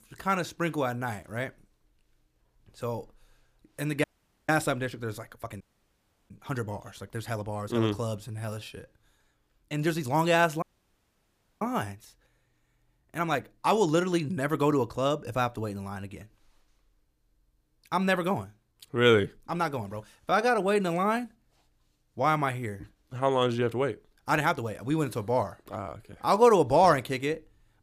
was kind of sprinkle at night, right? So in the gas district there's like a fucking hundred bars, like there's hella bars, hella mm-hmm. clubs, and hella shit. And there's these long ass lines. And I'm like, I will literally never go to a club if I have to wait in line again. I'm never going. Really? I'm not going, bro. If I gotta wait in the line, why am I here? How long did you have to wait? I didn't have to wait. We went into a bar. Oh, okay. I'll go to a bar and kick it.